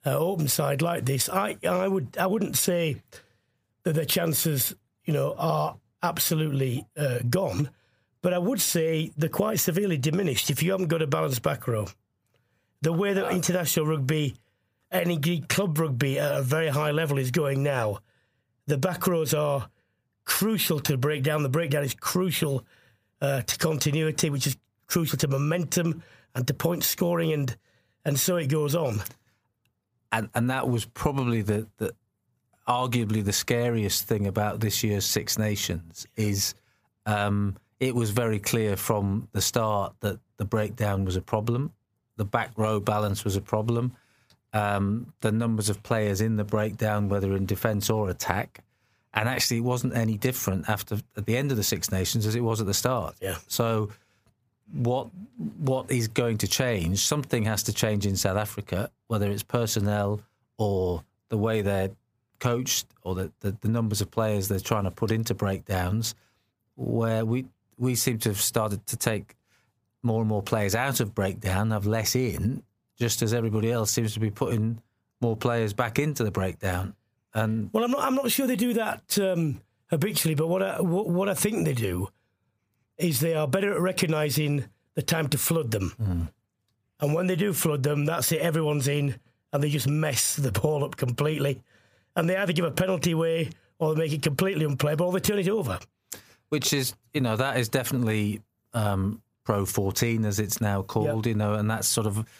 uh, open side like this, I I would I wouldn't say that their chances, you know, are Absolutely uh, gone, but I would say they're quite severely diminished. If you haven't got a balanced back row, the way that wow. international rugby, any club rugby at a very high level, is going now, the back rows are crucial to the breakdown. The breakdown is crucial uh, to continuity, which is crucial to momentum and to point scoring, and and so it goes on. And and that was probably the. the arguably, the scariest thing about this year's six nations is um, it was very clear from the start that the breakdown was a problem. the back row balance was a problem um, the numbers of players in the breakdown, whether in defense or attack, and actually it wasn't any different after at the end of the six nations as it was at the start yeah. so what what is going to change something has to change in South Africa, whether it's personnel or the way they're or the, the, the numbers of players they're trying to put into breakdowns where we, we seem to have started to take more and more players out of breakdown, have less in, just as everybody else seems to be putting more players back into the breakdown. and, well, i'm not, I'm not sure they do that um, habitually, but what I, what, what I think they do is they are better at recognizing the time to flood them. Mm. and when they do flood them, that's it, everyone's in, and they just mess the ball up completely. And they either give a penalty away or they make it completely unplayable or they turn it over. Which is, you know, that is definitely um, Pro 14, as it's now called, yep. you know, and that's sort of